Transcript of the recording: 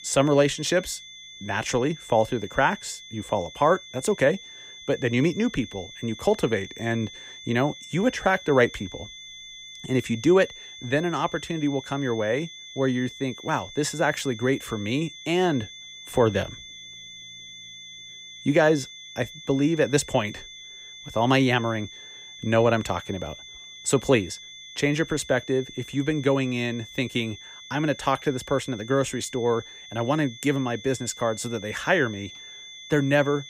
some relationships naturally fall through the cracks, you fall apart, that's okay. But then you meet new people and you cultivate and, you know, you attract the right people. And if you do it, then an opportunity will come your way where you think, wow, this is actually great for me and for them. You guys, I believe at this point, with all my yammering, know what I'm talking about. So please, Change your perspective. If you've been going in thinking, I'm going to talk to this person at the grocery store and I want to give them my business card so that they hire me, they're never